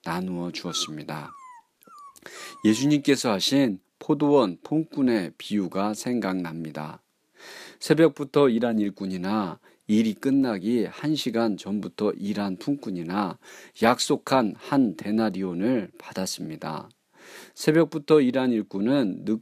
나누어 주었습니다. 예수님께서 하신 포도원 풍꾼의 비유가 생각납니다. 새벽부터 일한 일꾼이나 일이 끝나기 1시간 전부터 일한 풍꾼이나 약속한 한 대나리온을 받았습니다. 새벽부터 일한 일꾼은